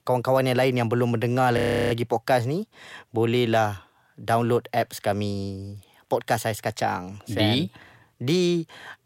kawan-kawan yang lain yang belum mendengar lagi podcast ni, bolehlah download apps kami, Podcast Saiz Kacang. Send. Di di